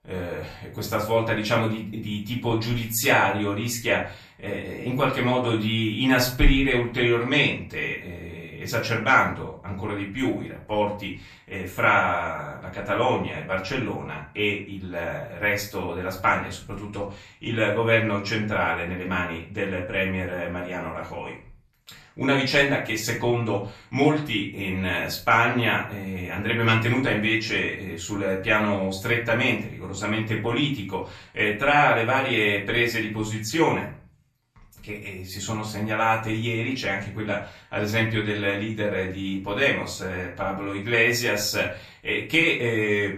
eh, questa svolta diciamo, di, di tipo giudiziario rischia eh, in qualche modo di inasprire ulteriormente, eh, esacerbando ancora di più i rapporti eh, fra la Catalogna e Barcellona e il resto della Spagna, soprattutto il governo centrale nelle mani del premier Mariano Rajoy. Una vicenda che secondo molti in Spagna andrebbe mantenuta invece sul piano strettamente, rigorosamente politico, tra le varie prese di posizione che eh, si sono segnalate ieri, c'è anche quella ad esempio del leader di Podemos, eh, Pablo Iglesias, eh, che eh,